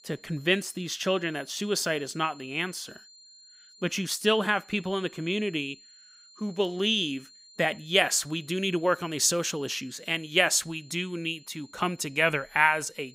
to convince these children that suicide is not the answer. But you still have people in the community who believe that yes, we do need to work on these social issues. And yes, we do need to come together as a